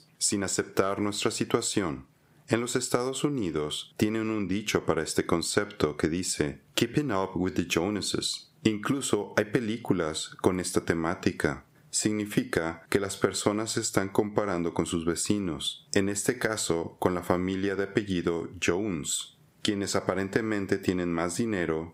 sin aceptar nuestra situación. En los Estados Unidos tienen un dicho para este concepto que dice: "Keep up with the Joneses". Incluso hay películas con esta temática significa que las personas se están comparando con sus vecinos, en este caso con la familia de apellido Jones, quienes aparentemente tienen más dinero,